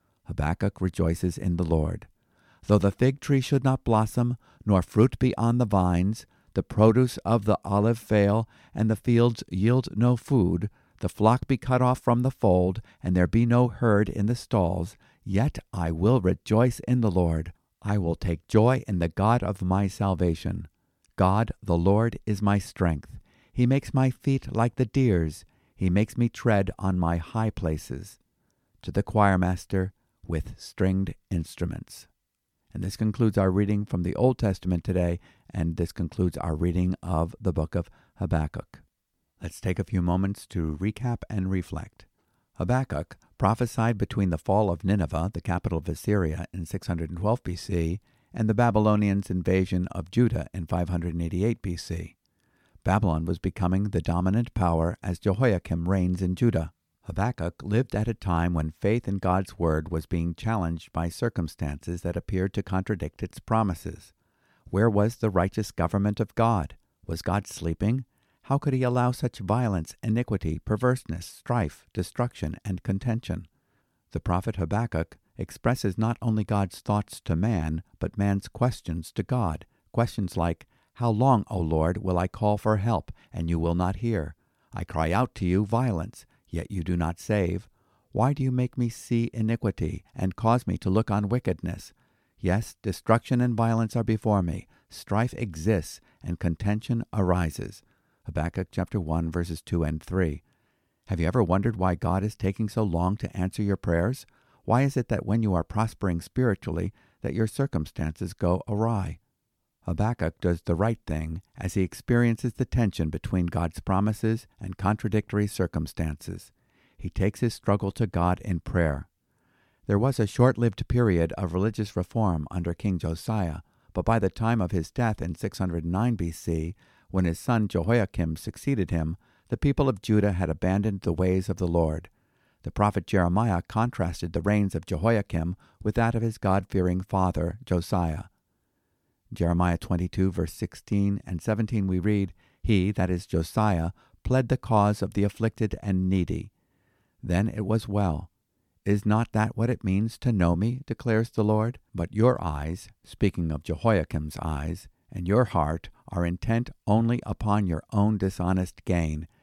Habakkuk rejoices in the Lord. Though the fig tree should not blossom, nor fruit be on the vines, the produce of the olive fail, and the fields yield no food, the flock be cut off from the fold, and there be no herd in the stalls, yet I will rejoice in the Lord, I will take joy in the God of my salvation. God the Lord is my strength. He makes my feet like the deers, he makes me tread on my high places, to the choir master with stringed instruments. And this concludes our reading from the Old Testament today, and this concludes our reading of the Book of Habakkuk. Let's take a few moments to recap and reflect. Habakkuk prophesied between the fall of Nineveh, the capital of Assyria, in 612 BC, and the Babylonians' invasion of Judah in 588 BC. Babylon was becoming the dominant power as Jehoiakim reigns in Judah. Habakkuk lived at a time when faith in God's word was being challenged by circumstances that appeared to contradict its promises. Where was the righteous government of God? Was God sleeping? How could he allow such violence, iniquity, perverseness, strife, destruction, and contention? The prophet Habakkuk expresses not only God's thoughts to man, but man's questions to God. Questions like How long, O Lord, will I call for help, and you will not hear? I cry out to you violence, yet you do not save. Why do you make me see iniquity, and cause me to look on wickedness? Yes, destruction and violence are before me. Strife exists, and contention arises. Habakkuk chapter One, Verses Two and three. Have you ever wondered why God is taking so long to answer your prayers? Why is it that when you are prospering spiritually that your circumstances go awry? Habakkuk does the right thing as he experiences the tension between God's promises and contradictory circumstances. He takes his struggle to God in prayer. There was a short-lived period of religious reform under King Josiah, but by the time of his death in six hundred nine b c when his son Jehoiakim succeeded him, the people of Judah had abandoned the ways of the Lord. The prophet Jeremiah contrasted the reigns of Jehoiakim with that of his God fearing father, Josiah. Jeremiah 22, verse 16 and 17, we read, He, that is, Josiah, pled the cause of the afflicted and needy. Then it was well. Is not that what it means to know me, declares the Lord? But your eyes, speaking of Jehoiakim's eyes, and your heart, are intent only upon your own dishonest gain